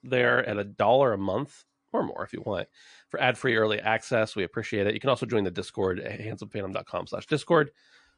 there at a dollar a month or more if you want. For ad-free early access, we appreciate it. You can also join the Discord at handsomephantom.com slash discord.